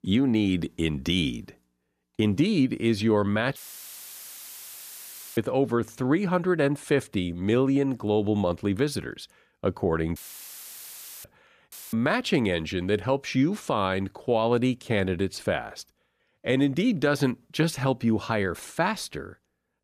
You need Indeed. Indeed is your matching with over 350 million global monthly visitors, according matching engine that helps you find quality candidates fast. And Indeed doesn't just help you hire faster.